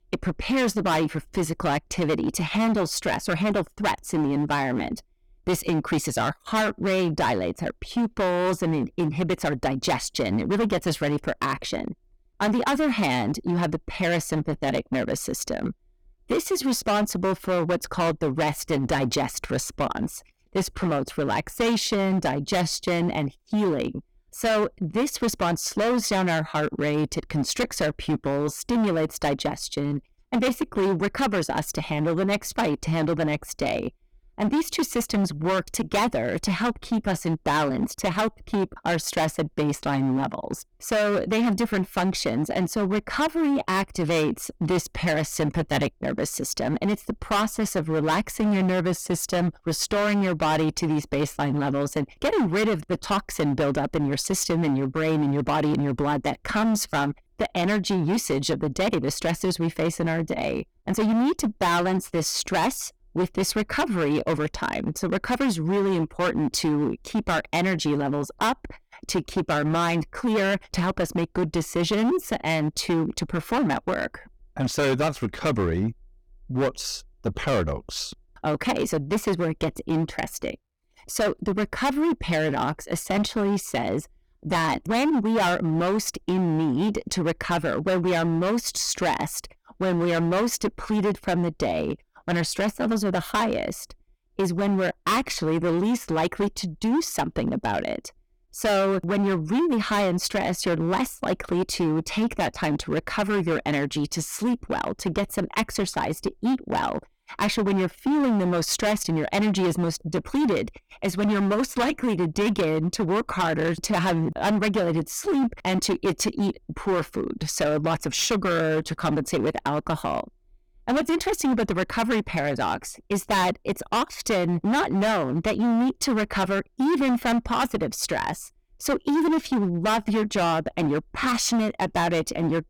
it prepares the body for physical activity to handle stress or handle threats in the environment this increases our heart rate dilates our pupils and it inhibits our digestion it really gets us ready for action on the other hand you have the parasympathetic nervous system this is responsible for what's called the rest and digest response this promotes relaxation digestion and healing so this response slows down our heart rate it constricts our pupils stimulates digestion and basically recovers us to handle the next fight to handle the next day and these two systems work together to help keep us in balance to help keep our stress at baseline levels so they have different functions and so recovery activates this parasympathetic nervous system and it's the process of relaxing your nervous system restoring your body to these baseline levels and getting rid of the toxin buildup in your system and your brain and your body and your blood that comes from the energy usage of the day the stresses we face in our day and so you need to balance this stress with this recovery over time so recovery is really important to keep our energy levels up to keep our mind clear to help us make good decisions and to to perform at work. and so that's recovery what's the paradox okay so this is where it gets interesting so the recovery paradox essentially says. That when we are most in need to recover, when we are most stressed, when we are most depleted from the day, when our stress levels are the highest, is when we're actually the least likely to do something about it. So, when you're really high in stress, you're less likely to take that time to recover your energy, to sleep well, to get some exercise, to eat well. Actually, when you're feeling the most stressed and your energy is most depleted, is when you're most likely to dig in, to work harder, to have unregulated sleep, and to eat, to eat poor food. So, lots of sugar to compensate with alcohol. And what's interesting about the recovery paradox is that it's often not known that you need to recover even from positive stress. So, even if you love your job and you're passionate about it and you're